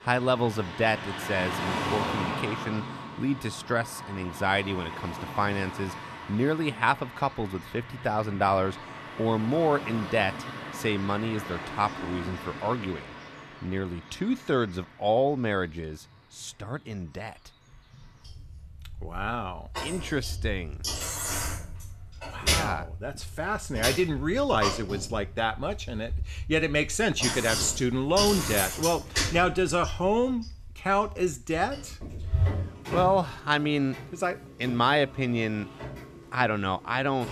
High levels of debt, it says, and poor communication lead to stress and anxiety when it comes to finances. Nearly half of couples with $50,000 or more in debt say money is their top reason for arguing nearly two-thirds of all marriages start in debt wow interesting wow yeah. that's fascinating i didn't realize it was like that much and it, yet it makes sense you could have student loan debt well now does a home count as debt well i mean because i in my opinion i don't know i